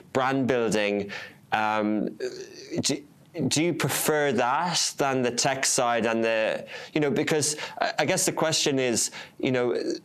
brand building. Um, do, do you prefer that than the tech side and the, you know, because i guess the question is, you know, the,